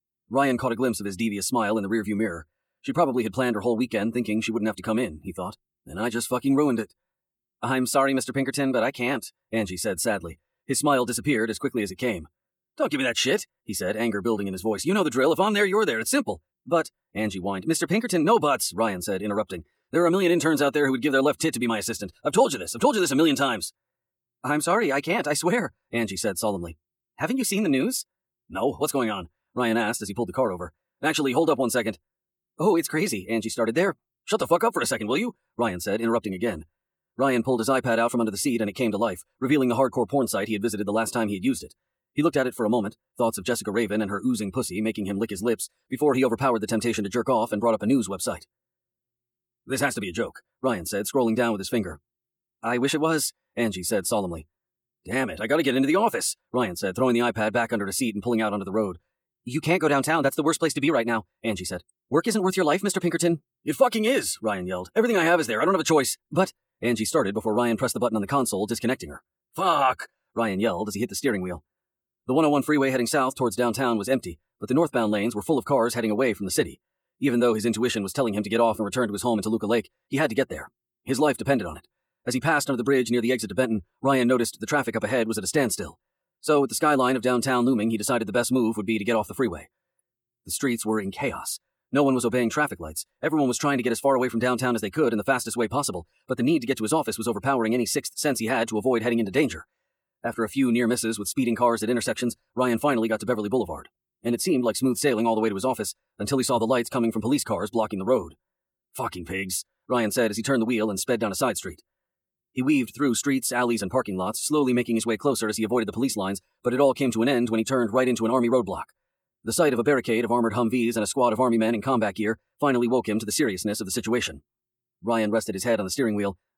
Ryan caught a glimpse of his devious smile in the rearview mirror. She probably had planned her whole weekend thinking she wouldn't have to come in, he thought. And I just fucking ruined it. I'm sorry, Mr. Pinkerton, but I can't, Angie said sadly. His smile disappeared as quickly as it came. Don't give me that shit, he said, anger building in his voice. You know the drill. If I'm there, you're there. It's simple. But, Angie whined. Mr. Pinkerton, no buts, Ryan said, interrupting. There are a million interns out there who would give their left tit to be my assistant. I've told you this. I've told you this a million times. I'm sorry. I can't. I swear. Angie said solemnly. Haven't you seen the news? No. What's going on? Ryan asked as he pulled the car over. Actually, hold up one second. Oh, it's crazy. Angie started there. Shut the fuck up for a second, will you? Ryan said, interrupting again. Ryan pulled his iPad out from under the seat and it came to life. Revealing the hardcore porn site he had visited the last time he had used it. He looked at it for a moment, thoughts of Jessica Raven and her oozing pussy making him lick his lips, before he overpowered the temptation to jerk off and brought up a news website. This has to be a joke, Ryan said, scrolling down with his finger. I wish it was, Angie said solemnly. Damn it, I gotta get into the office, Ryan said, throwing the iPad back under a seat and pulling out onto the road. You can't go downtown. That's the worst place to be right now, Angie said. Work isn't worth your life, Mr. Pinkerton. It fucking is, Ryan yelled. Everything I have is there. I don't have a choice. But. Angie started before Ryan pressed the button on the console, disconnecting her. Fuck! Ryan yelled as he hit the steering wheel. The 101 freeway heading south towards downtown was empty, but the northbound lanes were full of cars heading away from the city. Even though his intuition was telling him to get off and return to his home in Toluca Lake, he had to get there. His life depended on it. As he passed under the bridge near the exit to Benton, Ryan noticed the traffic up ahead was at a standstill. So, with the skyline of downtown looming, he decided the best move would be to get off the freeway. The streets were in chaos. No one was obeying traffic lights. Everyone was trying to get as far away from downtown as they could in the fastest way possible. But the need to get to his office was overpowering any sixth sense he had to avoid heading into danger. After a few near misses with speeding cars at intersections, Ryan finally got to Beverly Boulevard. And it seemed like smooth sailing all the way to his office until he saw the lights coming from police cars blocking the road. Fucking pigs, Ryan said as he turned the wheel and sped down a side street. He weaved through streets, alleys, and parking lots, slowly making his way closer as he avoided the police lines, but it all came to an end when he turned right into an army roadblock. The sight of a barricade of armored Humvees and a squad of army men in combat gear finally woke him to the seriousness of the situation. Ryan rested his head on the steering wheel